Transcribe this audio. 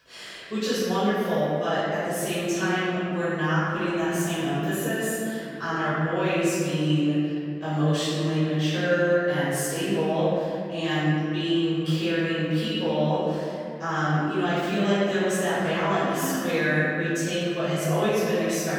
which is wonderful but at the same time we're not putting that same emphasis on our boys being emotionally mature and stable and being caring people um, you know i feel like there was that balance yeah. where we take what has always been